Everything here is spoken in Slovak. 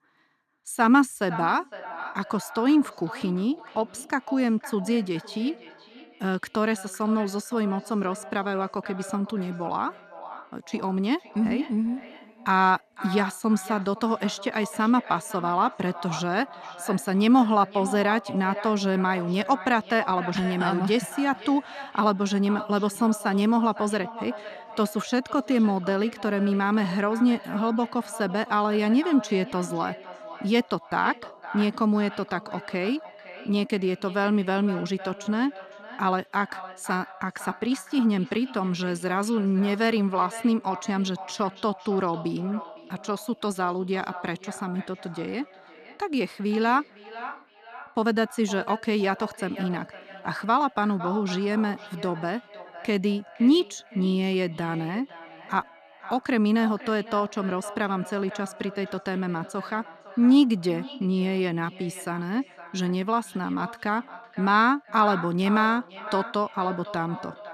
sama seba, ako stojím v kuchyni, obskakujem cudzie deti, ktoré sa so mnou so svojím ocom rozprávajú, ako keby som tu nebola, či o mne. Hej? Uh-huh, uh-huh a ja som sa do toho ešte aj sama pasovala, pretože som sa nemohla pozerať na to, že majú neopraté alebo že nemajú desiatu, alebo že nema- lebo som sa nemohla pozerať, hej. To sú všetko tie modely, ktoré my máme hrozne hlboko v sebe, ale ja neviem, či je to zle. Je to tak, niekomu je to tak OK, niekedy je to veľmi veľmi užitočné ale ak sa, ak sa pristihnem pri tom, že zrazu neverím vlastným očiam, že čo to tu robím a čo sú to za ľudia a prečo sa mi toto deje, tak je chvíľa povedať si, že OK, ja to chcem inak. A chvala Pánu Bohu, žijeme v dobe, kedy nič nie je dané a okrem iného, to je to, o čom rozprávam celý čas pri tejto téme macocha, nikde nie je napísané, že nevlastná matka má alebo nemá toto alebo tamto.